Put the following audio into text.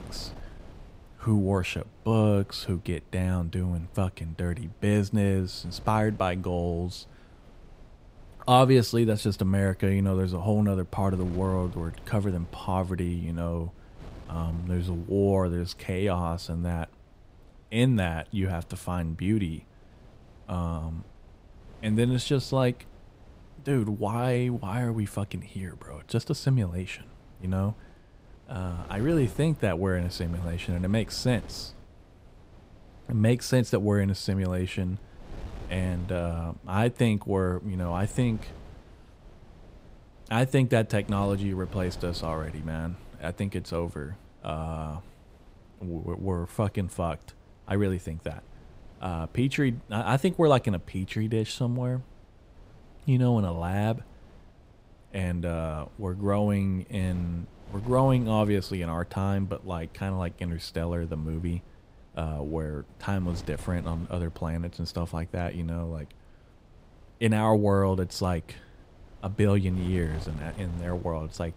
who worship books, who get down doing fucking dirty business, inspired by goals. Obviously, that's just America. You know, there's a whole nother part of the world where it's covered in poverty, you know. Um, there's a war, there's chaos, and that in that you have to find beauty. Um, and then it's just like, dude, why why are we fucking here, bro? It's just a simulation, you know. Uh, i really think that we're in a simulation and it makes sense it makes sense that we're in a simulation and uh, i think we're you know i think i think that technology replaced us already man i think it's over uh, we're, we're fucking fucked i really think that uh, petri i think we're like in a petri dish somewhere you know in a lab and uh, we're growing in we're growing obviously in our time but like kind of like interstellar the movie uh, where time was different on other planets and stuff like that you know like in our world it's like a billion years and in their world it's